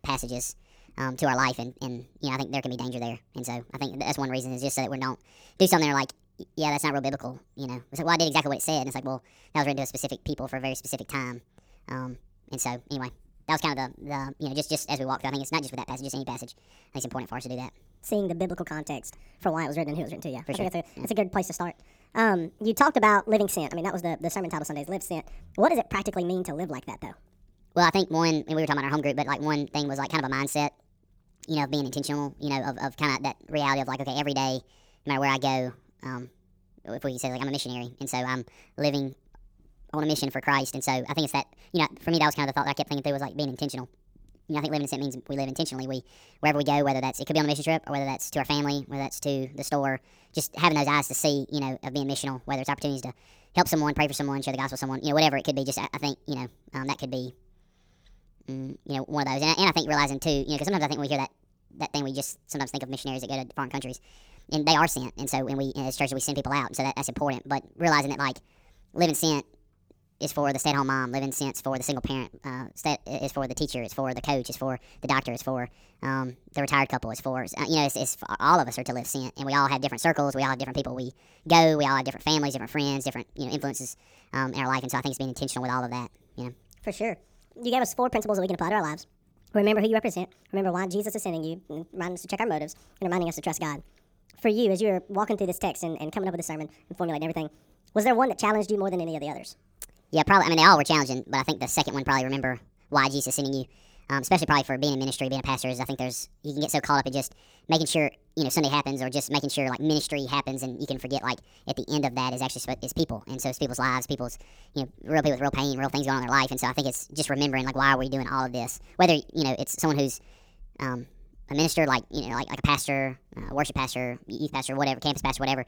passages um, to our life. And and you know, I think there can be danger there. And so, I think that's one reason is just so that we don't do something or like, yeah, that's not real biblical. You know, it's like, well, I did exactly what it said, and it's like, well. That was written to a specific people for a very specific time, um, and so anyway, that was kind of the the you know just, just as we walk through. I think it's not just with that passage, just any passage. I think it's important for us to do that. Seeing the biblical context for why it was written and who it was written to. Yeah, for I sure, think that's a yeah. that's a good place to start. Um, you talked about living sin. I mean, that was the the sermon title Sundays live sent. What does it practically mean to live like that though? Well, I think one, and we were talking about in our home group, but like one thing was like kind of a mindset, you know, of being intentional, you know, of kind of kinda that reality of like, okay, every day, no matter where I go, um, if we say like I'm a missionary, and so I'm living on a mission for Christ, and so I think it's that, you know, for me that was kind of the thought that I kept thinking through was like being intentional. You know, I think living in sin means we live intentionally. We wherever we go whether that's it could be on a mission trip or whether that's to our family whether that's to the store just having those eyes to see you know of being missional whether it's opportunities to help someone pray for someone share the gospel with someone you know whatever it could be just i, I think you know um that could be mm, you know one of those and, and i think realizing too you know because sometimes i think when we hear that that thing we just sometimes think of missionaries that go to foreign countries and they are sent. And so, when we, as churches, we send people out. And so that that's important. But realizing that, like, living sent is for the stay at home mom, living sent for the single parent, uh, stay, is for the teacher, is for the coach, is for the doctor, is for um, the retired couple, is for, uh, you know, it's, it's for all of us are to live sent. And we all have different circles, we all have different people we go we all have different families different friends different you know influences um, in our life and so i think it's being intentional with all of that you know for sure you gave us four principles that we can apply to our lives remember who you represent remember why jesus is sending you and reminding us to check our motives and reminding us to trust god for you as you were walking through this text and, and coming up with the sermon and formulating everything was there one that challenged you more than any of the others yeah, probably. I mean, they all were challenging, but I think the second one, probably remember why Jesus is sending you, um, especially probably for being in ministry, being a pastor is I think there's you can get so caught up in just making sure, you know, Sunday happens or just making sure like ministry happens. And you can forget like at the end of that is actually sp- is people. And so it's people's lives, people's, you know, real people with real pain, real things going on in their life. And so I think it's just remembering, like, why are we doing all of this? Whether you know it's someone who's um, a minister, like you know, like like a pastor, uh, worship pastor, youth pastor, whatever, campus pastor, whatever,